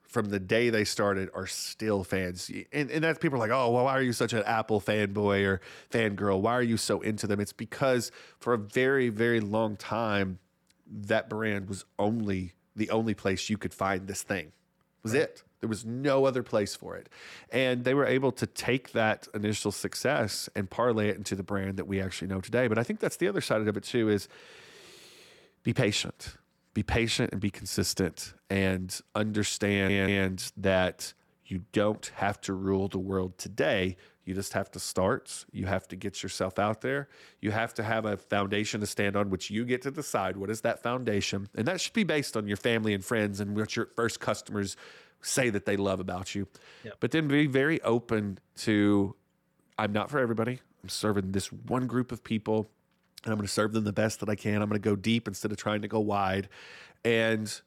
from the day they started are still fans and and that's people are like oh well, why are you such an apple fanboy or fangirl why are you so into them it's because for a very very long time that brand was only the only place you could find this thing it was right. it there was no other place for it and they were able to take that initial success and parlay it into the brand that we actually know today but i think that's the other side of it too is be patient, be patient, and be consistent, and understand that you don't have to rule the world today. You just have to start. You have to get yourself out there. You have to have a foundation to stand on, which you get to decide what is that foundation. And that should be based on your family and friends and what your first customers say that they love about you. Yeah. But then be very open to I'm not for everybody, I'm serving this one group of people and i'm going to serve them the best that i can i'm going to go deep instead of trying to go wide and